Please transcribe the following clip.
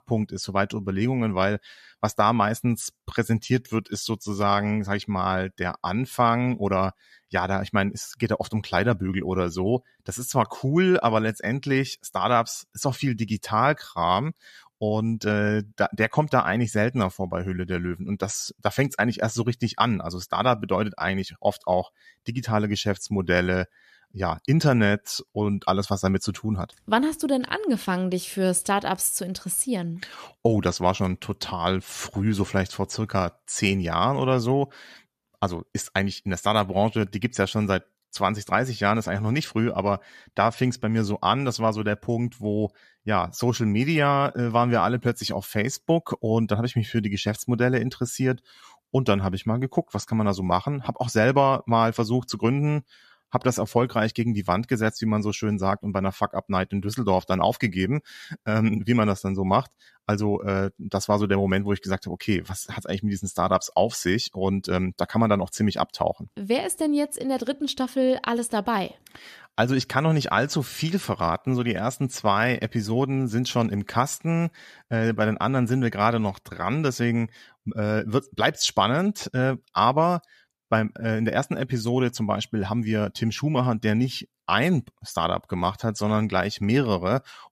ist, soweit Überlegungen, weil was da meistens präsentiert wird, ist sozusagen, sag ich mal, der Anfang oder ja, da, ich meine, es geht da oft um Kleiderbügel oder so. Das ist zwar cool, aber letztendlich, Startups ist auch viel Digitalkram. Und äh, da, der kommt da eigentlich seltener vor bei Höhle der Löwen. Und das, da fängt es eigentlich erst so richtig an. Also Startup bedeutet eigentlich oft auch digitale Geschäftsmodelle, ja, Internet und alles, was damit zu tun hat. Wann hast du denn angefangen, dich für Startups zu interessieren? Oh, das war schon total früh, so vielleicht vor circa zehn Jahren oder so. Also ist eigentlich in der Startup-Branche, die gibt es ja schon seit 20, 30 Jahren, ist eigentlich noch nicht früh, aber da fing es bei mir so an. Das war so der Punkt, wo ja Social Media äh, waren wir alle plötzlich auf Facebook. Und dann habe ich mich für die Geschäftsmodelle interessiert. Und dann habe ich mal geguckt, was kann man da so machen. Habe auch selber mal versucht zu gründen habe das erfolgreich gegen die Wand gesetzt, wie man so schön sagt, und bei einer Fuck-Up-Night in Düsseldorf dann aufgegeben, ähm, wie man das dann so macht. Also äh, das war so der Moment, wo ich gesagt habe, okay, was hat es eigentlich mit diesen Startups auf sich? Und ähm, da kann man dann auch ziemlich abtauchen. Wer ist denn jetzt in der dritten Staffel alles dabei? Also ich kann noch nicht allzu viel verraten. So die ersten zwei Episoden sind schon im Kasten. Äh, bei den anderen sind wir gerade noch dran. Deswegen äh, wird, bleibt es spannend. Äh, aber. In der ersten Episode zum Beispiel haben wir Tim Schumacher, der nicht ein Startup gemacht hat, sondern gleich mehrere